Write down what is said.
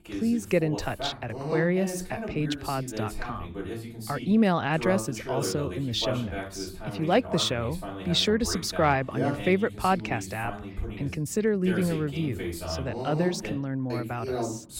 please get in touch at aquarius at pagepods.com. Our email address is also in the show notes. If you like the show, be sure to subscribe on your favorite podcast app and consider leaving a review so that others can learn more about us.